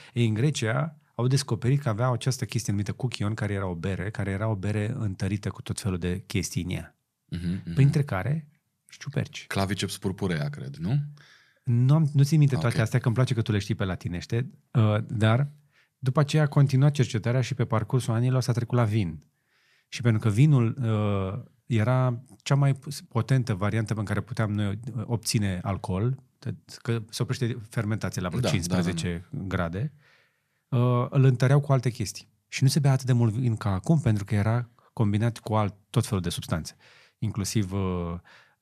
Ei în Grecia au descoperit că aveau această chestie numită cuchion care era o bere, care era o bere întărită cu tot felul de chestii în ea. Uh-huh, uh-huh. Printre care știuperci. Claviceps purpurea, cred, nu? Nu ți nu țin minte okay. toate astea, că îmi place că tu le știi pe latinește, dar după aceea a continuat cercetarea și pe parcursul anilor s-a trecut la vin. Și pentru că vinul era cea mai potentă variantă în care puteam noi obține alcool, că se oprește fermentația la vreo da, 15 da, da, da. grade, uh, îl întăreau cu alte chestii. Și nu se bea atât de mult vin ca acum, pentru că era combinat cu alt, tot felul de substanțe. Inclusiv uh,